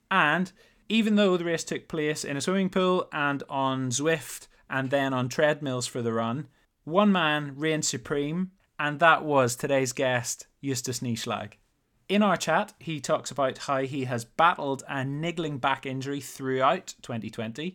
And... Even though the race took place in a swimming pool and on Zwift and then on treadmills for the run, one man reigned supreme, and that was today's guest, Justus Nieschlag. In our chat, he talks about how he has battled a niggling back injury throughout 2020.